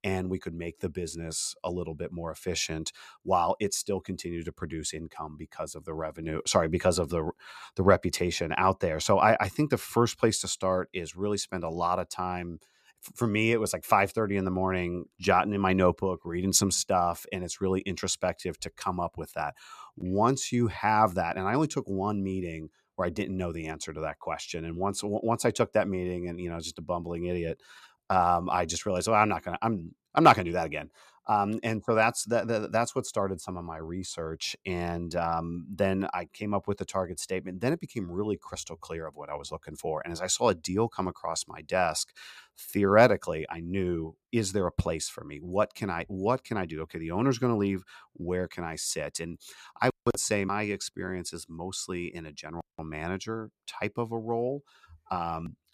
and we could make the business a little bit more efficient while it still continued to produce income because of the revenue. Sorry, because of the the reputation out there. So I, I think the first place to start is really spend a lot of time. For me, it was like five thirty in the morning jotting in my notebook, reading some stuff, and it's really introspective to come up with that once you have that and I only took one meeting where I didn't know the answer to that question and once once I took that meeting and you know I was just a bumbling idiot um, I just realized well i'm not gonna i'm I'm not going to do that again, um, and so that's that, that, that's what started some of my research. And um, then I came up with the target statement. Then it became really crystal clear of what I was looking for. And as I saw a deal come across my desk, theoretically, I knew: is there a place for me? What can I what can I do? Okay, the owner's going to leave. Where can I sit? And I would say my experience is mostly in a general manager type of a role. Um,